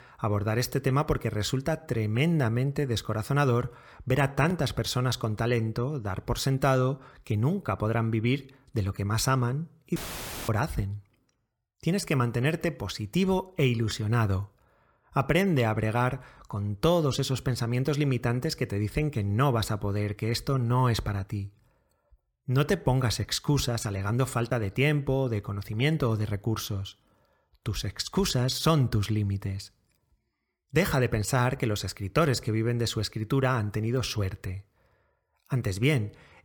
abordar este tema porque resulta tremendamente descorazonador ver a tantas personas con talento dar por sentado que nunca podrán vivir de lo que más aman y mejor hacen. Tienes que mantenerte positivo e ilusionado. Aprende a bregar con todos esos pensamientos limitantes que te dicen que no vas a poder, que esto no es para ti. No te pongas excusas alegando falta de tiempo, de conocimiento o de recursos tus excusas son tus límites. Deja de pensar que los escritores que viven de su escritura han tenido suerte. Antes bien,